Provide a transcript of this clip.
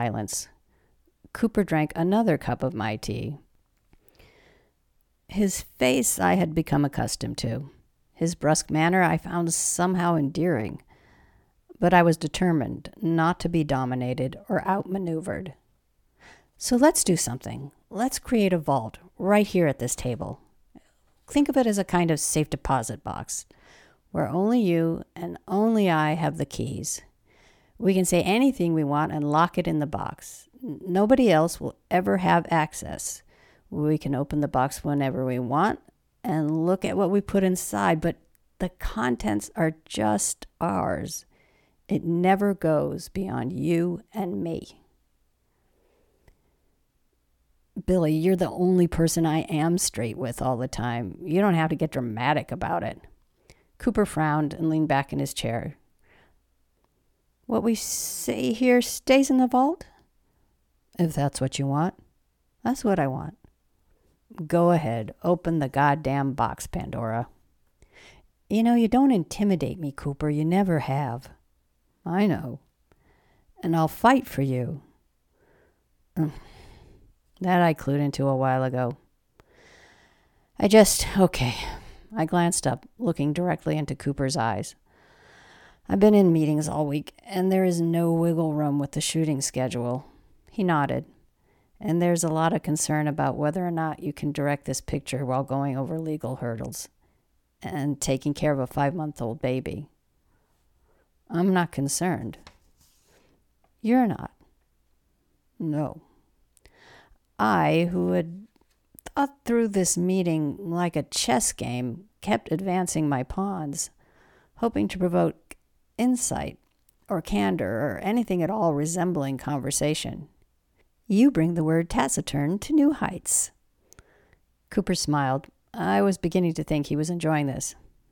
Cooper drank another cup of my tea. His face I had become accustomed to. His brusque manner I found somehow endearing. But I was determined not to be dominated or outmaneuvered. So let's do something. Let's create a vault right here at this table. Think of it as a kind of safe deposit box where only you and only I have the keys. We can say anything we want and lock it in the box. Nobody else will ever have access. We can open the box whenever we want and look at what we put inside, but the contents are just ours. It never goes beyond you and me. Billy, you're the only person I am straight with all the time. You don't have to get dramatic about it. Cooper frowned and leaned back in his chair. What we see here stays in the vault? If that's what you want. That's what I want. Go ahead. Open the goddamn box, Pandora. You know, you don't intimidate me, Cooper. You never have. I know. And I'll fight for you. that I clued into a while ago. I just. Okay. I glanced up, looking directly into Cooper's eyes. I've been in meetings all week and there is no wiggle room with the shooting schedule, he nodded. And there's a lot of concern about whether or not you can direct this picture while going over legal hurdles and taking care of a 5-month-old baby. I'm not concerned. You're not. No. I, who had thought through this meeting like a chess game, kept advancing my pawns, hoping to provoke Insight or candor or anything at all resembling conversation. You bring the word taciturn to new heights. Cooper smiled. I was beginning to think he was enjoying this.